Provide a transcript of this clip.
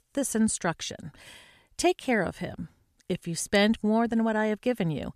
this instruction. Take care of him. If you spend more than what I have given you,